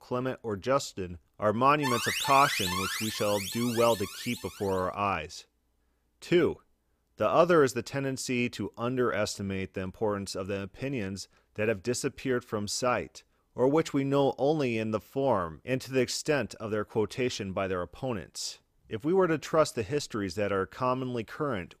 Clement or Justin are monuments of caution which we shall do well to keep before our eyes. Two. The other is the tendency to underestimate the importance of the opinions that have disappeared from sight, or which we know only in the form and to the extent of their quotation by their opponents. If we were to trust the histories that are commonly current,